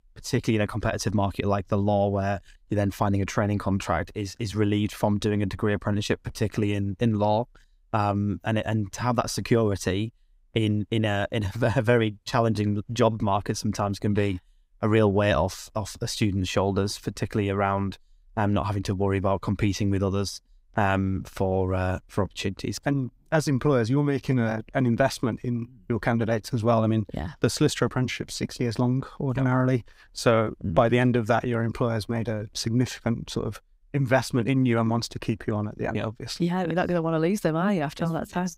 Particularly in a competitive market like the law, where you're then finding a training contract is is relieved from doing a degree apprenticeship, particularly in in law, um, and and to have that security in in a in a very challenging job market sometimes can be a real weight off off a student's shoulders, particularly around um, not having to worry about competing with others um, for uh, for opportunities. And, as employers, you're making a, an investment in your candidates as well. I mean, yeah. the solicitor apprenticeship six years long, ordinarily. So mm-hmm. by the end of that, your employer has made a significant sort of investment in you and wants to keep you on at the end. Yeah. Obviously, yeah, you are not going to want to lose them, are you? After it's, all that